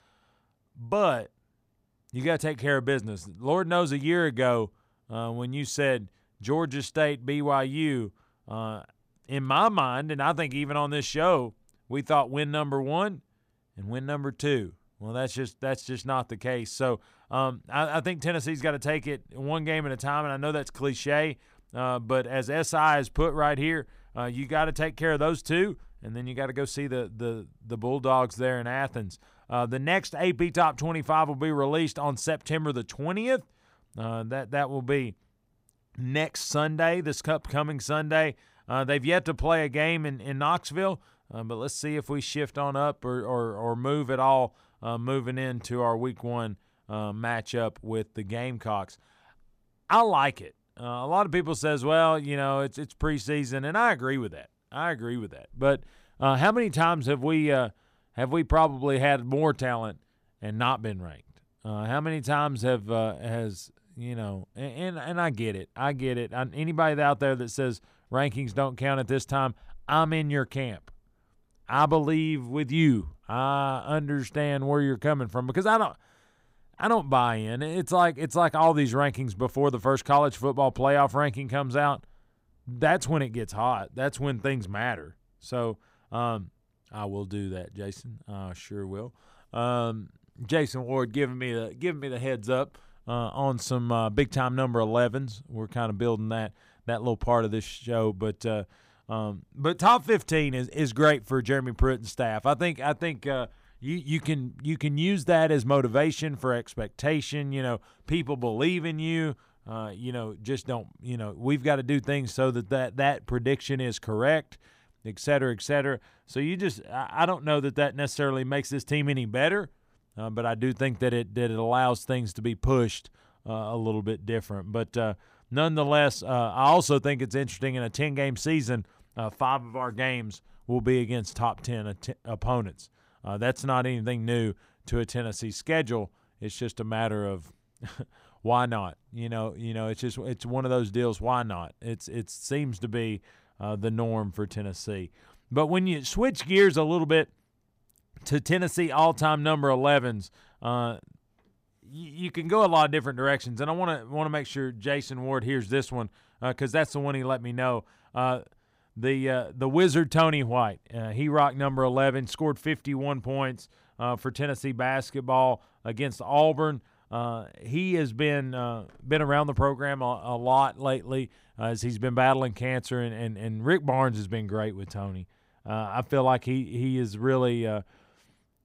But you got to take care of business. Lord knows, a year ago uh, when you said Georgia State, BYU, uh, in my mind, and I think even on this show, we thought win number one. And win number two. Well, that's just that's just not the case. So um, I, I think Tennessee's got to take it one game at a time. And I know that's cliche, uh, but as SI has put right here, uh, you got to take care of those two, and then you got to go see the, the the Bulldogs there in Athens. Uh, the next AP Top 25 will be released on September the 20th. Uh, that that will be next Sunday. This upcoming Sunday, uh, they've yet to play a game in, in Knoxville. Uh, but let's see if we shift on up or, or, or move at all uh, moving into our week one uh, matchup with the Gamecocks. I like it. Uh, a lot of people says, well, you know, it's, it's preseason, and I agree with that. I agree with that. But uh, how many times have we uh, have we probably had more talent and not been ranked? Uh, how many times have uh, has you know? And, and I get it. I get it. I, anybody out there that says rankings don't count at this time, I'm in your camp. I believe with you. I understand where you're coming from because I don't, I don't buy in. It's like it's like all these rankings before the first college football playoff ranking comes out. That's when it gets hot. That's when things matter. So um, I will do that, Jason. I sure will. Um, Jason Ward giving me the giving me the heads up uh, on some uh, big time number 11s. We're kind of building that that little part of this show, but. Uh, um, but top 15 is, is great for Jeremy Pritt and staff. I think, I think, uh, you, you can, you can use that as motivation for expectation. You know, people believe in you, uh, you know, just don't, you know, we've got to do things so that that, that prediction is correct, et cetera, et cetera. So you just, I don't know that that necessarily makes this team any better, uh, but I do think that it, that it allows things to be pushed uh, a little bit different, but, uh, Nonetheless, uh, I also think it's interesting. In a ten-game season, uh, five of our games will be against top ten att- opponents. Uh, that's not anything new to a Tennessee schedule. It's just a matter of why not? You know, you know. It's just it's one of those deals. Why not? It's it seems to be uh, the norm for Tennessee. But when you switch gears a little bit to Tennessee all-time number elevens. You can go a lot of different directions, and I want to want to make sure Jason Ward hears this one because uh, that's the one he let me know. Uh, the uh, The Wizard Tony White, uh, he rocked number eleven, scored fifty one points uh, for Tennessee basketball against Auburn. Uh, he has been uh, been around the program a, a lot lately uh, as he's been battling cancer, and, and, and Rick Barnes has been great with Tony. Uh, I feel like he he is really. Uh,